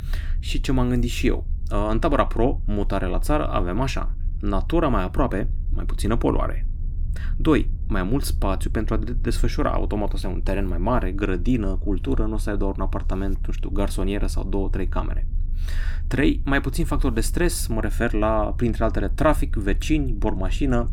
și ce m-am gândit și eu. În tabera pro, mutare la țară, avem așa. Natura mai aproape, mai puțină poluare. 2. Mai mult spațiu pentru a desfășura. Automat o să ai un teren mai mare, grădină, cultură, nu o să ai doar un apartament, nu știu, garsonieră sau două, trei camere. 3. Mai puțin factor de stres. Mă refer la, printre altele, trafic, vecini, bormașină,